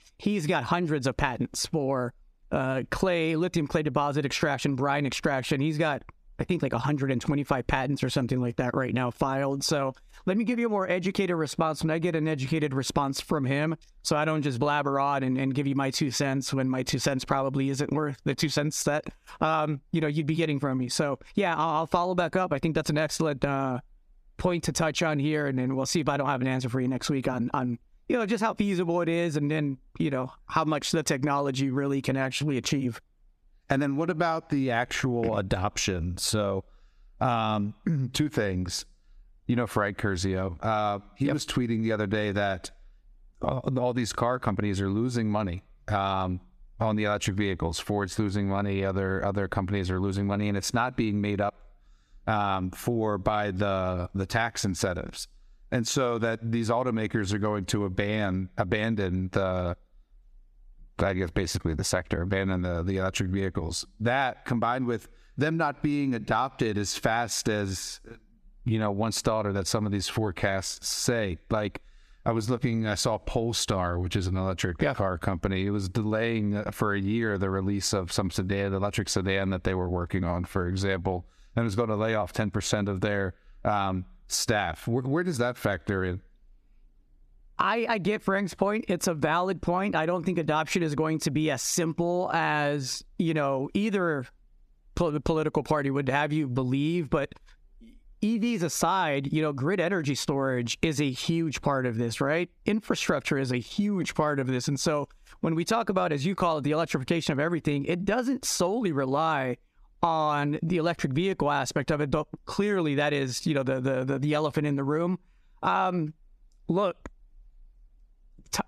he's got hundreds of patents for uh clay lithium clay deposit extraction brine extraction he's got i think like 125 patents or something like that right now filed so let me give you a more educated response when i get an educated response from him so i don't just blabber on and, and give you my two cents when my two cents probably isn't worth the two cents that um you know you'd be getting from me so yeah i'll, I'll follow back up i think that's an excellent uh point to touch on here and then we'll see if I don't have an answer for you next week on on you know just how feasible it is and then you know how much the technology really can actually achieve. And then what about the actual adoption? So um two things. You know Frank Curzio uh he yep. was tweeting the other day that uh, all these car companies are losing money um on the electric vehicles. Ford's losing money, other other companies are losing money and it's not being made up um, for by the the tax incentives, and so that these automakers are going to abandon abandon the, I guess basically the sector abandon the the electric vehicles. That combined with them not being adopted as fast as you know one thought or that some of these forecasts say. Like I was looking, I saw Polestar, which is an electric yeah. car company. It was delaying for a year the release of some sedan, the electric sedan that they were working on, for example. And is going to lay off ten percent of their um, staff. Where, where does that factor in? I, I get Frank's point. It's a valid point. I don't think adoption is going to be as simple as you know either po- the political party would have you believe. But EVs aside, you know, grid energy storage is a huge part of this, right? Infrastructure is a huge part of this. And so when we talk about, as you call it, the electrification of everything, it doesn't solely rely. On the electric vehicle aspect of it, but clearly that is you know the the the, the elephant in the room. Um, look, t-